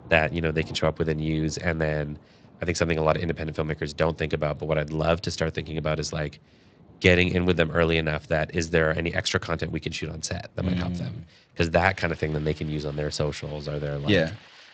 that, you know, they can show up with and use and then I think something a lot of independent filmmakers don't think about. But what I'd love to start thinking about is like getting in with them early enough that is there any extra content we can shoot on set that might mm. help them? Because that kind of thing then they can use on their socials or their like yeah.